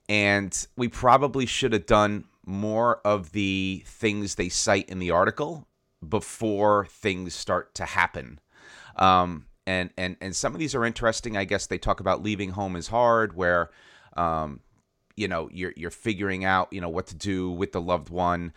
And we probably should have done more of the things they cite in the article before things start to happen. Um, and and and some of these are interesting. I guess they talk about leaving home is hard, where. Um, you know, you're, you're figuring out you know what to do with the loved one.